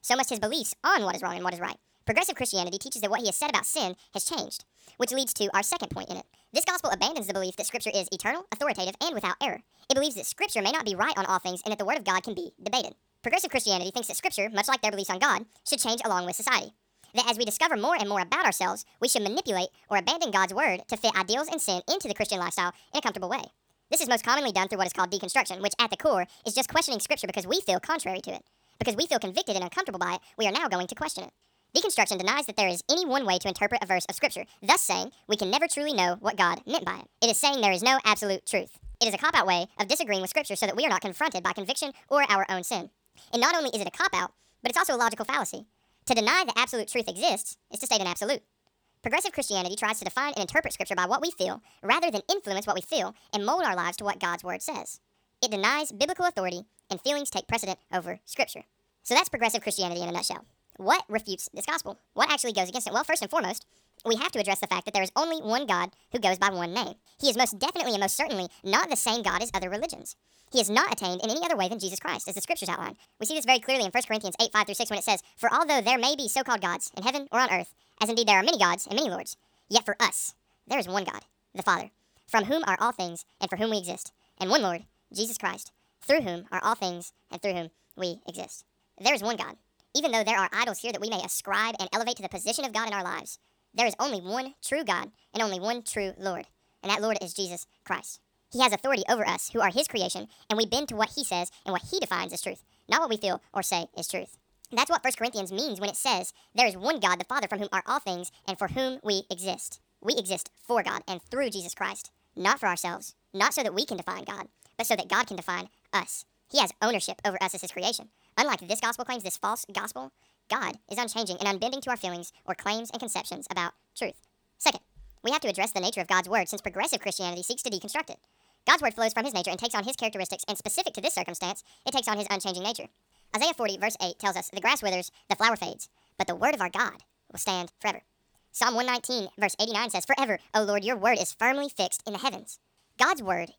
so must his beliefs on what is wrong and what is right. Progressive Christianity teaches that what he has said about sin has changed, which leads to our second point in it. This gospel abandons the belief that scripture is eternal, authoritative, and without error. It believes that scripture may not be right on all things and that the word of God can be debated. Progressive Christianity thinks that scripture, much like their beliefs on God, should change along with society. That as we discover more and more about ourselves, we should manipulate or abandon God's word to fit ideals and sin into the Christian lifestyle in a comfortable way. This is most commonly done through what is called deconstruction, which at the core is just questioning Scripture because we feel contrary to it. Because we feel convicted and uncomfortable by it, we are now going to question it. Deconstruction denies that there is any one way to interpret a verse of Scripture, thus saying we can never truly know what God meant by it. It is saying there is no absolute truth. It is a cop-out way of disagreeing with scripture so that we are not confronted by conviction or our own sin. And not only is it a cop-out, but it's also a logical fallacy to deny that absolute truth exists is to state an absolute. Progressive Christianity tries to define and interpret scripture by what we feel rather than influence what we feel and mold our lives to what God's word says. It denies biblical authority And feelings take precedent over Scripture. So that's progressive Christianity in a nutshell. What refutes this gospel? What actually goes against it? Well, first and foremost, we have to address the fact that there is only one God who goes by one name. He is most definitely and most certainly not the same God as other religions. He is not attained in any other way than Jesus Christ, as the Scriptures outline. We see this very clearly in 1 Corinthians 8:5 through 6, when it says, "For although there may be so-called gods in heaven or on earth, as indeed there are many gods and many lords, yet for us, there is one God, the Father, from whom are all things and for whom we exist, and one Lord, Jesus Christ, through whom are all things and through whom we exist. There is one God." even though there are idols here that we may ascribe and elevate to the position of god in our lives there is only one true god and only one true lord and that lord is jesus christ he has authority over us who are his creation and we bend to what he says and what he defines as truth not what we feel or say is truth that's what first corinthians means when it says there is one God, the Father, from whom are all things and for whom we exist. We exist for God and through Jesus Christ, not for ourselves, not so that we can define God, but so that God can define us. He has ownership over us as His creation. Unlike this gospel claims, this false gospel, God is unchanging and unbending to our feelings or claims and conceptions about truth. Second, we have to address the nature of God's Word since progressive Christianity seeks to deconstruct it. God's Word flows from His nature and takes on His characteristics, and specific to this circumstance, it takes on His unchanging nature. Isaiah 40, verse 8, tells us The grass withers, the flower fades, but the Word of our God will stand forever. Psalm 119, verse 89 says, Forever, O Lord, your Word is firmly fixed in the heavens. God's word